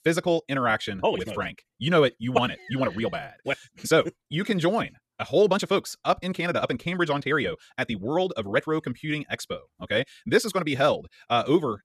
physical interaction Holy with smokes. Frank. You know it. You what? want it. You want it real bad. What? So you can join. A whole bunch of folks up in Canada, up in Cambridge, Ontario, at the World of Retro Computing Expo. Okay. This is going to be held uh, over,